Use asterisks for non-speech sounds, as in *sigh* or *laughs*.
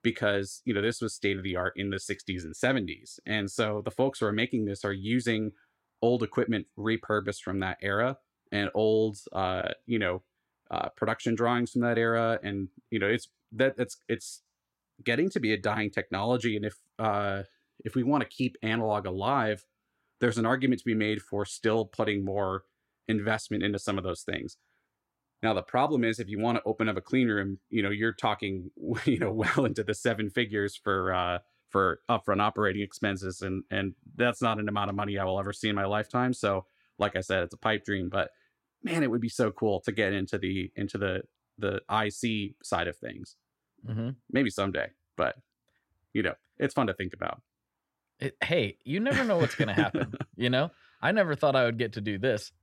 because you know this was state of the art in the 60s and 70s and so the folks who are making this are using old equipment repurposed from that era and old uh, you know, uh, production drawings from that era and you know it's that it's it's getting to be a dying technology and if uh if we want to keep analog alive there's an argument to be made for still putting more investment into some of those things now the problem is if you want to open up a clean room you know you're talking you know well into the seven figures for uh for upfront operating expenses and and that's not an amount of money i will ever see in my lifetime so like i said it's a pipe dream but man it would be so cool to get into the into the the ic side of things mm-hmm. maybe someday but you know it's fun to think about it, hey you never know what's *laughs* going to happen you know i never thought i would get to do this